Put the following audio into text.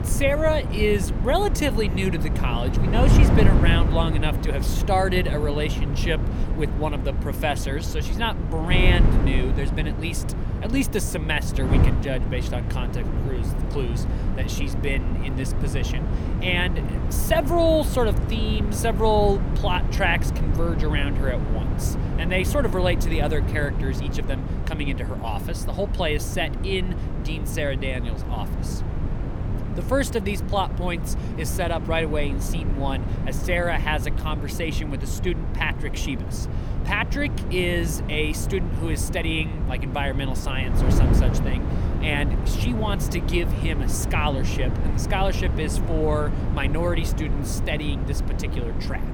Sarah is relatively new to the college. We know she's been around long enough to have started a relationship with one of the professors, so she's not brand new. There's been at least at least a semester we can judge based on context clues that she's been in this position, and several sort of themes, several plot tracks converge around her at once. And they sort of relate to the other characters, each of them coming into her office. The whole play is set in Dean Sarah Daniel's office. The first of these plot points is set up right away in scene 1 as Sarah has a conversation with a student Patrick Shibas. Patrick is a student who is studying like environmental science or some such thing and she wants to give him a scholarship and the scholarship is for minority students studying this particular